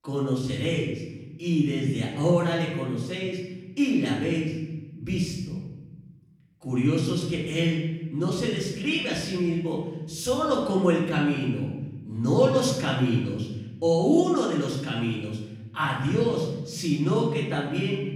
conoceréis, y desde ahora le conocéis y la habéis visto. Curioso es que Él no se describe a sí mismo solo como el camino, no los caminos o uno de los caminos a Dios, sino que también